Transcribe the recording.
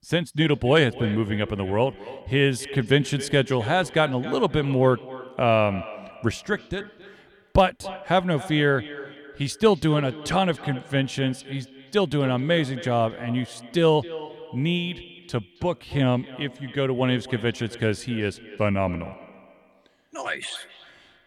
Since Noodle Boy has been moving up in the world, his convention schedule has gotten a little bit more um, restricted. But have no fear, he's still doing a ton of conventions. He's still doing an amazing job. And you still need to book him if you go to one of his conventions because he is phenomenal. Nice.